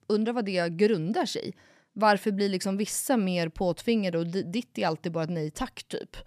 undrar vad det grundar sig i? Varför blir liksom vissa mer påtvingade och ditt är alltid bara ett nej tack typ?